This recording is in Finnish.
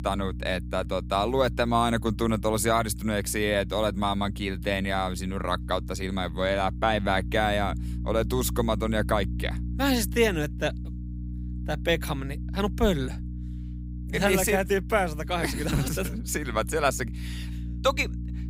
että tota, luet tämä aina kun tunnet olisi ahdistuneeksi, että olet maailman kilteen ja sinun rakkautta silmä ei voi elää päivääkään ja olet uskomaton ja kaikkea. Mä en siis tiennyt, että tämä Beckham, niin hän on pöllö. Hänellä päästä se... pää 180 silmät selässäkin. Toki